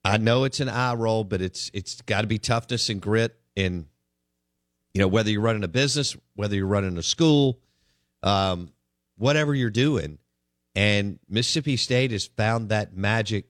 i know it's an eye roll but it's it's got to be toughness and grit in you know whether you're running a business whether you're running a school um, whatever you're doing and mississippi state has found that magic